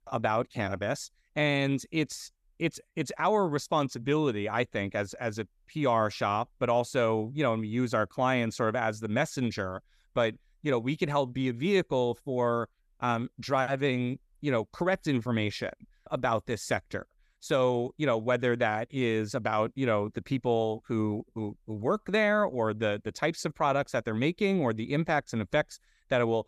about cannabis, and it's. It's, it's our responsibility, I think, as, as a PR shop, but also, you know, and we use our clients sort of as the messenger, but, you know, we can help be a vehicle for um, driving, you know, correct information about this sector. So, you know, whether that is about, you know, the people who, who, who work there or the the types of products that they're making or the impacts and effects that it will